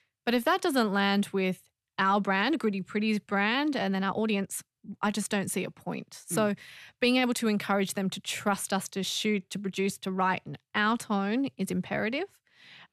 But if that doesn't land with our brand, Gritty Pretty's brand, and then our audience, I just don't see a point. Mm. So being able to encourage them to trust us to shoot, to produce, to write in our tone is imperative.